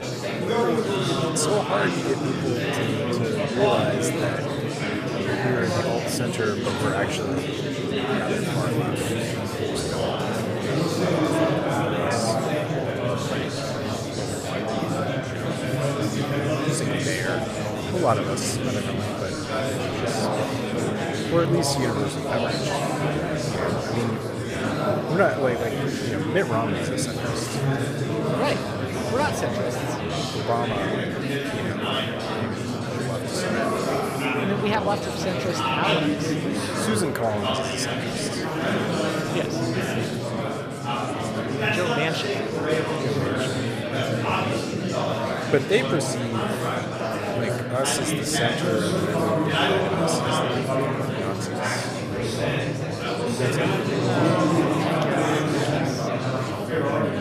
people it, it's so hard to get people to, to realize that we're the alt center, but we're actually, you know, rather far left and we just don't, you know, wanna defund the police. Right. But we want, you know, single payer. A lot of us, not everyone, but a lot of us. Or at least universal coverage. You know? I mean we're not like like, you know, Mitt Romney's a centrist. Right. We're not centrists. Obama, you know, maybe a little left to center. I mean we have lots of centrist allies. Susan Collins is a centrist. Yes. Yeah. Joe Manchin. Joe Manchin. Mm hmm But they perceive like us as the center and then everyone to the right of us is like Nazis, I think that's how they're political uh, I mean, I guess I guess,